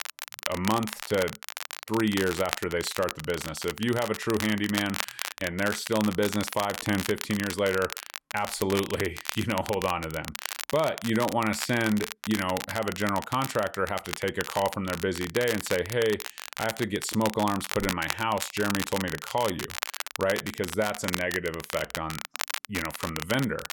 a month to Three years after they start the business. If you have a true handyman and they're still in the business five, 10, 15 years later, absolutely, you know, hold on to them. But you don't want to send, you know, have a general contractor have to take a call from their busy day and say, hey, I have to get smoke alarms put in my house. Jeremy told me to call you, right? Because that's a negative effect on, you know, from the vendor,